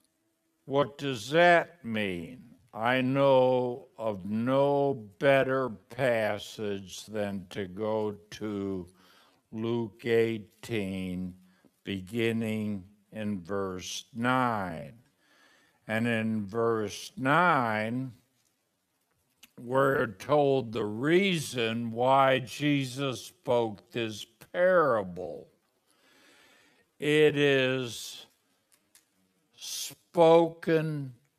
what does that mean? I know of no better passage than to go to Luke 18, beginning in verse 9. And in verse 9, we're told the reason why Jesus spoke this parable. It is spoken